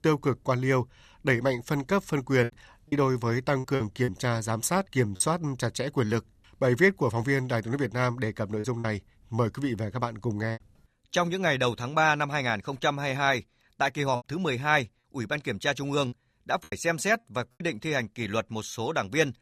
tiêu cực quan liêu, đẩy mạnh phân cấp phân quyền, đi đôi với tăng cường kiểm tra giám sát kiểm soát chặt chẽ quyền lực. Bài viết của phóng viên Đài tổng nước Việt Nam đề cập nội dung này. Mời quý vị và các bạn cùng nghe. Trong những ngày đầu tháng 3 năm 2022, tại kỳ họp thứ 12, Ủy ban Kiểm tra Trung ương đã phải xem xét và quyết định thi hành kỷ luật một số đảng viên